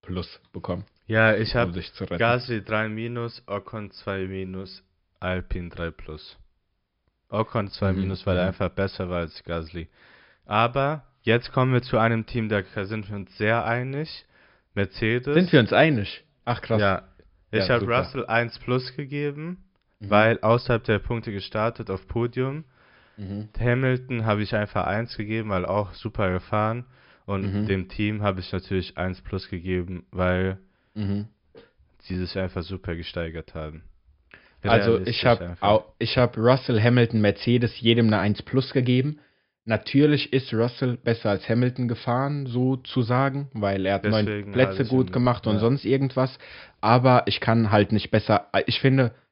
Plus bekommen. Ja, ich um habe Gasly 3 Minus, Ocon 2 Minus, Alpine 3 Plus. Ocon 2 mhm. Minus, weil er mhm. einfach besser war als Gasly. Aber jetzt kommen wir zu einem Team, da sind wir uns sehr einig. Mercedes. Sind wir uns einig? Ach krass. Ja, ich ja, habe Russell 1 Plus gegeben. Weil außerhalb der Punkte gestartet auf Podium mhm. Hamilton habe ich einfach eins gegeben, weil auch super gefahren. Und mhm. dem Team habe ich natürlich eins plus gegeben, weil sie mhm. sich einfach super gesteigert haben. Also ich habe hab Russell Hamilton Mercedes jedem eine 1 Plus gegeben. Natürlich ist Russell besser als Hamilton gefahren, sozusagen, weil er hat neun Plätze gut und gemacht ja. und sonst irgendwas. Aber ich kann halt nicht besser, ich finde.